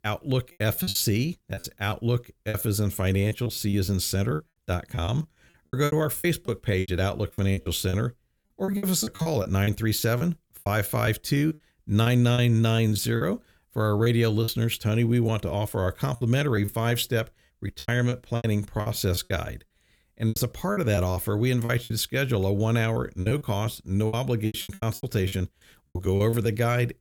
outlookfc, that's outlook, F as in financial, C is in center, dot com, or go to our Facebook page at Outlook Financial Center or give us a call at 937 552 9990. For our radio listeners, Tony, we want to offer our complimentary five step retirement planning process guide. And as a part of that offer, we invite you to schedule a one hour, no cost, no obligation consultation. We'll go over the guide,